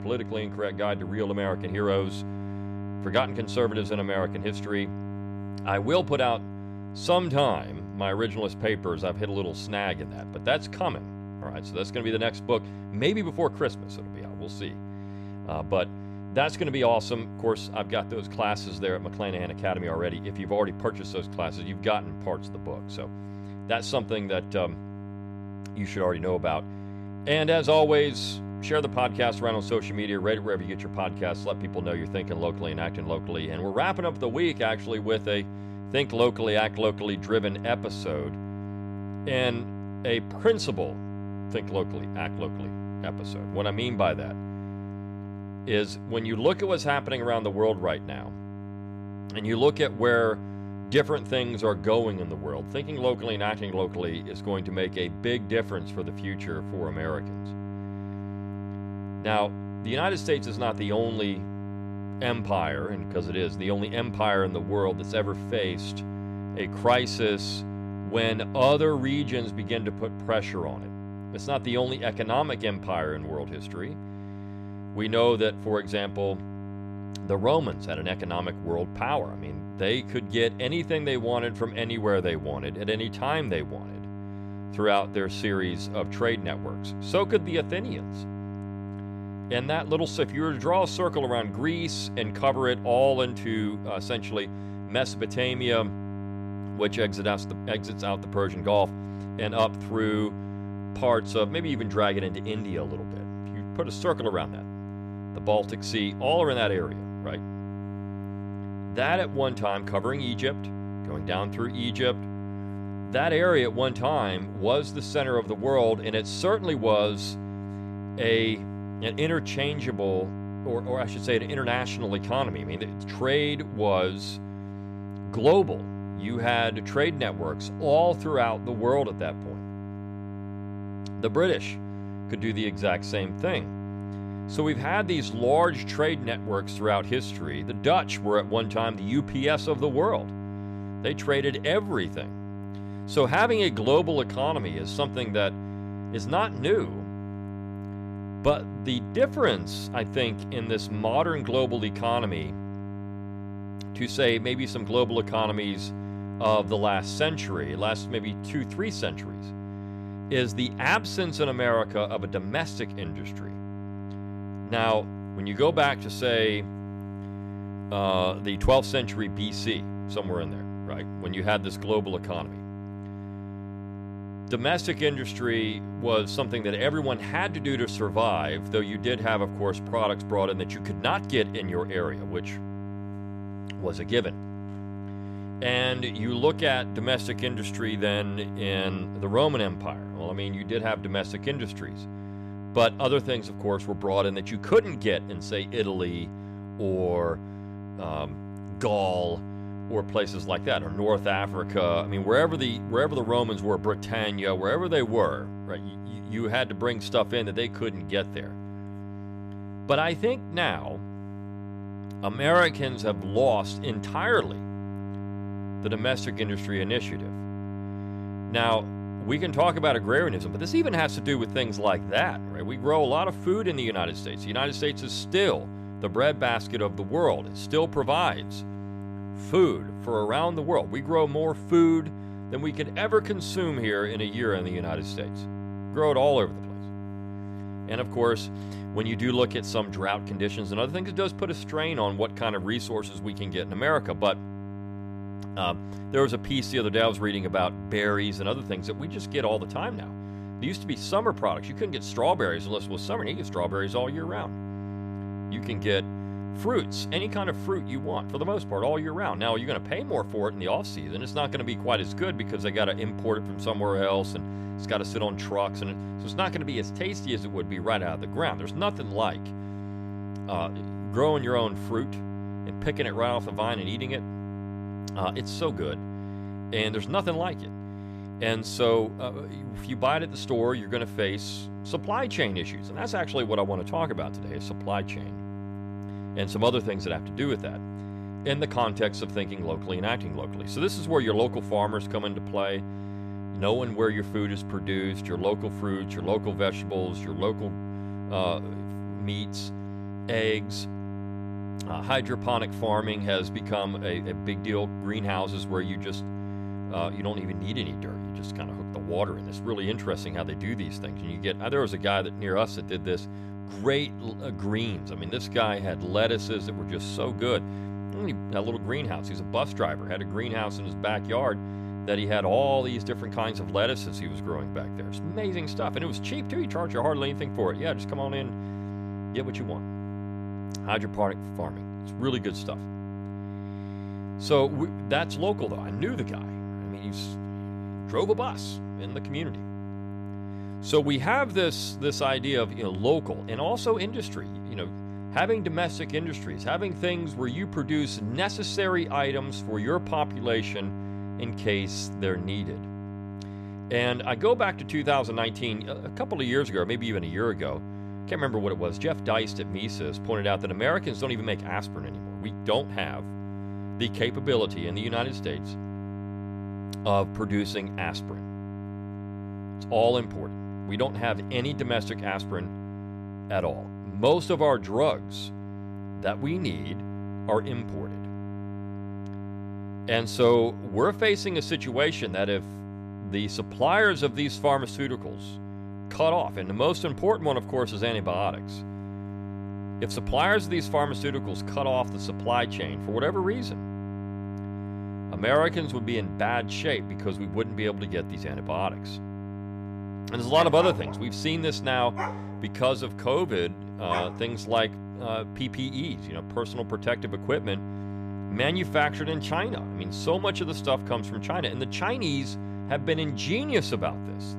Politically Incorrect Guide to Real American Heroes, Forgotten Conservatives in American History. I will put out sometime my originalist papers. I've hit a little snag in that, but that's coming. All right. So that's going to be the next book. Maybe before Christmas, it'll be out. We'll see. Uh, but that's going to be awesome. Of course, I've got those classes there at McClanahan Academy already. If you've already purchased those classes, you've gotten parts of the book. So that's something that um, you should already know about. And as always, share the podcast around on social media, rate it wherever you get your podcasts, let people know you're thinking locally and acting locally. and we're wrapping up the week, actually, with a think locally, act locally driven episode and a principle, think locally, act locally episode. what i mean by that is when you look at what's happening around the world right now, and you look at where different things are going in the world, thinking locally and acting locally is going to make a big difference for the future for americans. Now, the United States is not the only empire, and because it is the only empire in the world that's ever faced a crisis when other regions begin to put pressure on it. It's not the only economic empire in world history. We know that, for example, the Romans had an economic world power. I mean, they could get anything they wanted from anywhere they wanted, at any time they wanted, throughout their series of trade networks. So could the Athenians and that little, so if you were to draw a circle around greece and cover it all into uh, essentially mesopotamia, which exit out the, exits out the persian gulf and up through parts of, maybe even drag it into india a little bit, if you put a circle around that. the baltic sea all are in that area, right? that at one time covering egypt, going down through egypt, that area at one time was the center of the world, and it certainly was a. An interchangeable, or, or I should say, an international economy. I mean, the trade was global. You had trade networks all throughout the world at that point. The British could do the exact same thing. So we've had these large trade networks throughout history. The Dutch were at one time the UPS of the world, they traded everything. So having a global economy is something that is not new. But the difference, I think, in this modern global economy to say maybe some global economies of the last century, last maybe two, three centuries, is the absence in America of a domestic industry. Now, when you go back to say uh, the 12th century BC, somewhere in there, right, when you had this global economy. Domestic industry was something that everyone had to do to survive, though you did have, of course, products brought in that you could not get in your area, which was a given. And you look at domestic industry then in the Roman Empire. Well, I mean, you did have domestic industries, but other things, of course, were brought in that you couldn't get in, say, Italy or um, Gaul. Or places like that, or North Africa. I mean, wherever the wherever the Romans were, Britannia, wherever they were, right, you you had to bring stuff in that they couldn't get there. But I think now Americans have lost entirely the domestic industry initiative. Now, we can talk about agrarianism, but this even has to do with things like that, right? We grow a lot of food in the United States. The United States is still the breadbasket of the world. It still provides. Food for around the world. We grow more food than we could ever consume here in a year in the United States. Grow it all over the place. And of course, when you do look at some drought conditions and other things, it does put a strain on what kind of resources we can get in America. But uh, there was a piece the other day I was reading about berries and other things that we just get all the time now. There used to be summer products. You couldn't get strawberries unless it was summer. You get strawberries all year round. You can get fruits any kind of fruit you want for the most part all year round now you're going to pay more for it in the off season it's not going to be quite as good because they got to import it from somewhere else and it's got to sit on trucks and it, so it's not going to be as tasty as it would be right out of the ground there's nothing like uh, growing your own fruit and picking it right off the vine and eating it uh, it's so good and there's nothing like it and so uh, if you buy it at the store you're going to face supply chain issues and that's actually what i want to talk about today is supply chain and some other things that have to do with that in the context of thinking locally and acting locally. So, this is where your local farmers come into play, knowing where your food is produced, your local fruits, your local vegetables, your local uh, meats, eggs. Uh, hydroponic farming has become a, a big deal. Greenhouses where you just uh, you don't even need any dirt. You just kind of hook the water in. It's really interesting how they do these things. And you get there was a guy that near us that did this great uh, greens. I mean, this guy had lettuces that were just so good. And he had a little greenhouse. He's a bus driver. Had a greenhouse in his backyard that he had all these different kinds of lettuces he was growing back there. It's amazing stuff, and it was cheap too. He charge you hardly anything for it. Yeah, just come on in, get what you want. Hydroponic farming. It's really good stuff. So we, that's local though. I knew the guy. I mean, he's, he drove a bus in the community. So we have this, this idea of you know, local and also industry, You know, having domestic industries, having things where you produce necessary items for your population in case they're needed. And I go back to 2019, a couple of years ago, maybe even a year ago, I can't remember what it was. Jeff Deist at Mises pointed out that Americans don't even make aspirin anymore. We don't have the capability in the United States. Of producing aspirin. It's all imported. We don't have any domestic aspirin at all. Most of our drugs that we need are imported. And so we're facing a situation that if the suppliers of these pharmaceuticals cut off, and the most important one, of course, is antibiotics, if suppliers of these pharmaceuticals cut off the supply chain for whatever reason, Americans would be in bad shape because we wouldn't be able to get these antibiotics, and there's a lot of other things. We've seen this now because of COVID. Uh, things like uh, PPEs, you know, personal protective equipment, manufactured in China. I mean, so much of the stuff comes from China, and the Chinese have been ingenious about this.